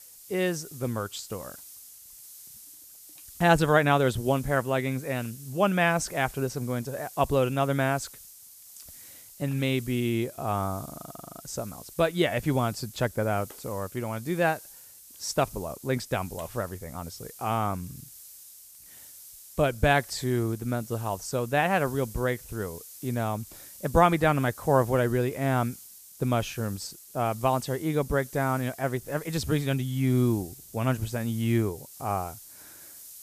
is the merch store. As of right now, there's one pair of leggings and one mask. After this, I'm going to upload another mask and maybe uh, something else. But yeah, if you want to check that out or if you don't want to do that, stuff below. Links down below for everything, honestly. Um, but back to the mental health. So that had a real breakthrough. You know, it brought me down to my core of what I really am the mushrooms, uh, voluntary ego breakdown. You know, everything. It just brings you down to you, 100% you. Uh,